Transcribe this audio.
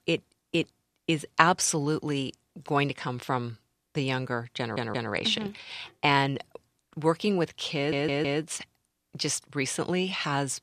it is absolutely going to come from the younger generation mm-hmm. and working with kids just recently has